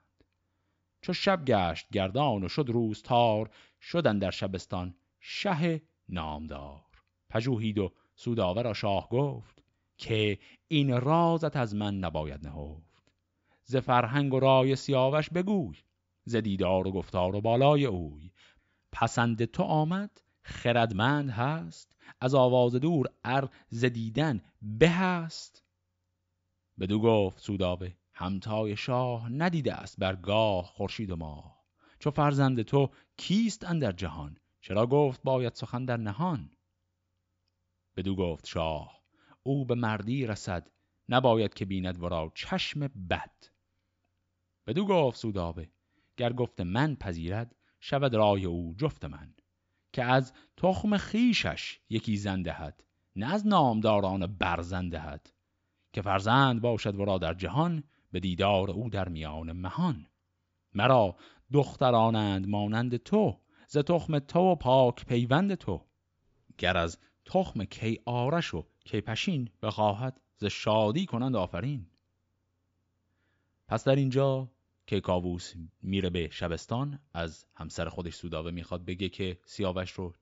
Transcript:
چو شب گشت گردان و شد روز تار شدن در شبستان شه نامدار پژوهید و سوداوه را شاه گفت که این رازت از من نباید نهفت ز فرهنگ و رای سیاوش بگوی ز دیدار و گفتار و بالای اوی پسند تو آمد خردمند هست از آواز دور ار ز دیدن بهست به دو گفت سوداوه همتای شاه ندیده است بر گاه خورشید و ماه چو فرزند تو کیست اندر جهان چرا گفت باید سخن در نهان؟ بدو گفت شاه او به مردی رسد نباید که بیند و را چشم بد بدو گفت سودابه گر گفت من پذیرد شود رای او جفت من که از تخم خیشش یکی زنده هد نه از نامداران برزنده هد که فرزند باشد و را در جهان به دیدار او در میان مهان مرا دخترانند مانند تو ز تخم تو و پاک پیوند تو گر از تخم کی آرش و کی پشین بخواهد ز شادی کنند آفرین پس در اینجا که میره به شبستان از همسر خودش سوداوه میخواد بگه که سیاوش رو